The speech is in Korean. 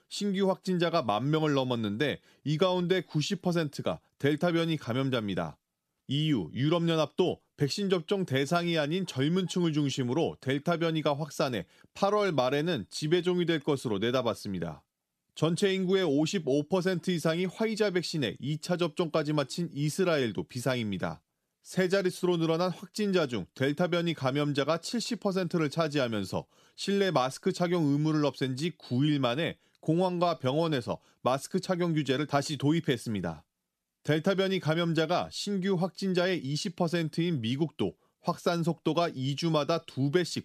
신규 확진자가 만 명을 넘었는데 이 가운데 90%가 델타 변이 감염자입니다. EU 유럽연합도 백신 접종 대상이 아닌 젊은층을 중심으로 델타 변이가 확산해 8월 말에는 지배종이 될 것으로 내다봤습니다. 전체 인구의 55% 이상이 화이자 백신의 2차 접종까지 마친 이스라엘도 비상입니다. 세자릿 수로 늘어난 확진자 중 델타 변이 감염자가 70%를 차지하면서 실내 마스크 착용 의무를 없앤 지 9일 만에. 공원과 병원에서 마스크 착용 규제를 다시 도입했습니다. 델타 변이 감염자가 신규 확진자의 20%인 미국도 확산 속도가 2주마다 2배씩